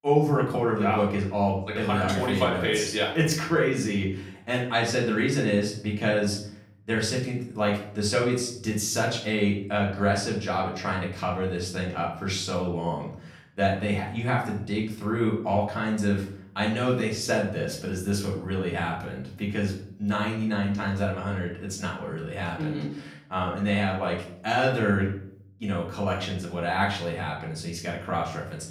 over a quarter of the yeah. book is all like bibliography 125 and pages, yeah, it's crazy. And I said the reason is because they're sifting th- like the Soviets did such a aggressive job at trying to cover this thing up for so long that they ha- you have to dig through all kinds of i know they said this but is this what really happened because 99 times out of 100 it's not what really happened mm-hmm. uh, and they have like other you know, collections of what actually happened. So he's got a cross reference.